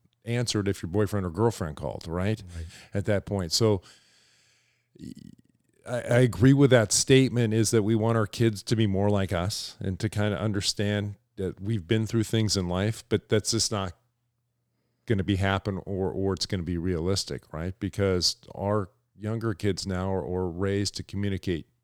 answer it if your boyfriend or girlfriend called, right? right. At that point. So, I agree with that statement. Is that we want our kids to be more like us and to kind of understand that we've been through things in life, but that's just not going to be happen or or it's going to be realistic, right? Because our younger kids now are, are raised to communicate